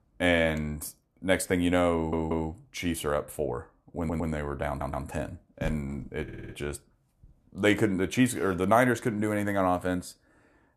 And Next thing you know, Chiefs are up four when they were down 10. And it just, they couldn't, the Chiefs or the Niners couldn't do anything on offense.